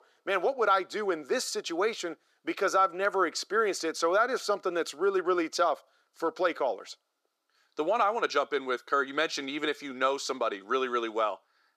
Man, what would I do in this situation? Because I've never experienced it. So, that is something that's really, really tough for play callers. The one I want to jump in with, Kerr, you mentioned even if you know somebody really, really well.